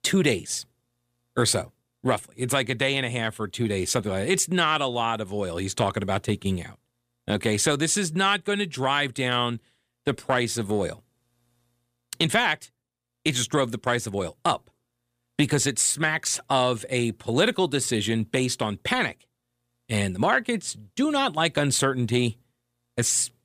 2 days or so. Roughly. It's like a day and a half or two days, something like that. It's not a lot of oil he's talking about taking out. Okay. So this is not going to drive down the price of oil. In fact, it just drove the price of oil up because it smacks of a political decision based on panic. And the markets do not like uncertainty,